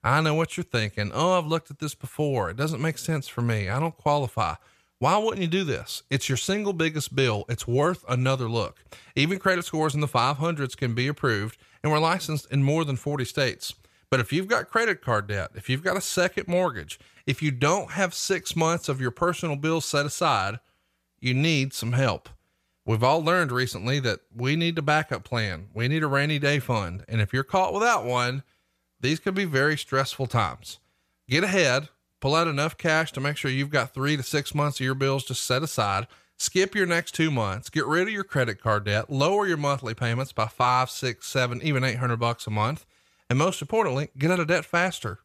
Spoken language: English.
I know what you're thinking. Oh, I've looked at this before. It doesn't make sense for me. I don't qualify. Why wouldn't you do this? It's your single biggest bill. It's worth another look. Even credit scores in the 500s can be approved, and we're licensed in more than 40 states. But if you've got credit card debt, if you've got a second mortgage, if you don't have six months of your personal bills set aside you need some help we've all learned recently that we need a backup plan we need a rainy day fund and if you're caught without one these could be very stressful times get ahead pull out enough cash to make sure you've got three to six months of your bills just set aside skip your next two months get rid of your credit card debt lower your monthly payments by five six seven even eight hundred bucks a month and most importantly get out of debt faster